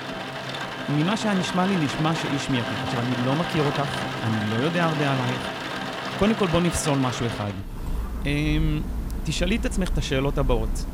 ממה שהיה נשמע לי, נשמע שאיש מייתית. עכשיו, אני לא מכיר אותך, אני לא יודע הרבה עלייך. קודם כול, בוא נפסול משהו אחד. אה, תשאלי את עצמך את השאלות הבאות.